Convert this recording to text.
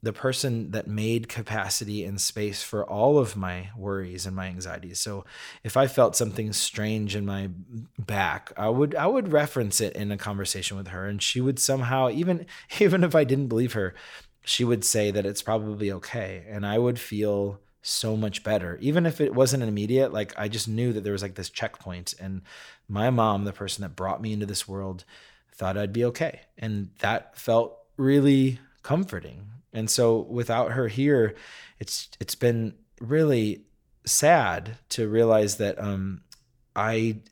the person that made capacity and space for all of my worries and my anxieties. So if I felt something strange in my back, I would I would reference it in a conversation with her and she would somehow even even if I didn't believe her, she would say that it's probably okay and I would feel so much better. Even if it wasn't immediate, like I just knew that there was like this checkpoint and my mom, the person that brought me into this world, thought I'd be okay. And that felt really comforting. And so without her here, it's it's been really sad to realize that um I